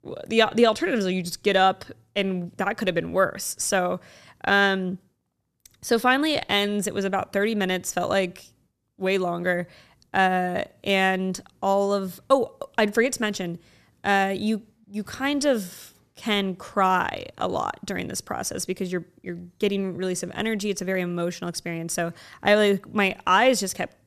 the alternatives are you just get up and that could have been worse. So, um so finally it ends. It was about 30 minutes, felt like way longer. Uh and all of Oh, I'd forget to mention. Uh you you kind of can cry a lot during this process because you're you're getting release really of energy. It's a very emotional experience. So I like really, my eyes just kept